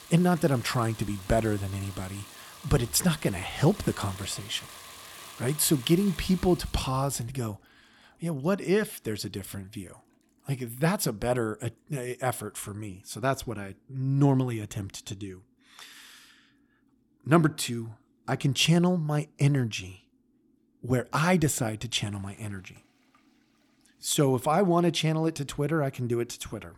and not that i'm trying to be better than anybody but it's not going to help the conversation right so getting people to pause and to go yeah what if there's a different view like that's a better effort for me so that's what i normally attempt to do number two i can channel my energy where i decide to channel my energy so if i want to channel it to twitter i can do it to twitter